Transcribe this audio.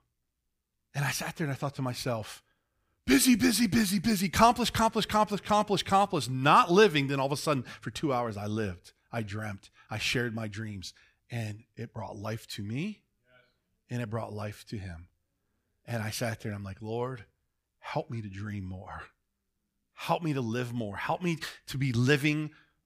And I sat there and I thought to myself, busy, busy, busy, busy, accomplished, accomplished, accomplished, accomplished, accomplished, not living. Then all of a sudden, for two hours, I lived, I dreamt, I shared my dreams, and it brought life to me, yes. and it brought life to him. And I sat there and I'm like, Lord, help me to dream more. Help me to live more. Help me to be living